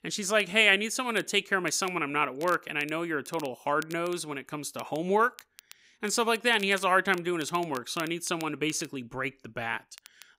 And she's like, hey, I need someone to take care of my son when I'm not at work. And I know you're a total hard nose when it comes to homework and stuff like that. And he has a hard time doing his homework. So I need someone to basically break the bat.